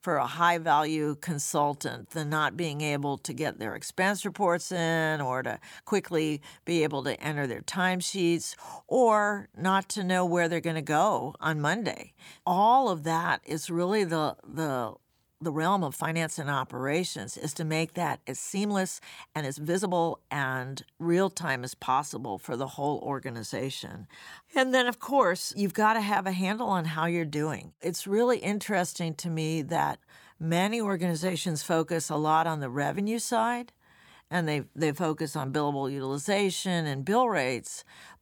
for a high-value consultant than not being able to get their expense reports in or to quickly be able to enter their timesheets or not to know where they're gonna go on Monday. All of that is really the, the the realm of finance and operations is to make that as seamless and as visible and real time as possible for the whole organization. And then of course you've got to have a handle on how you're doing. It's really interesting to me that many organizations focus a lot on the revenue side and they they focus on billable utilization and bill rates.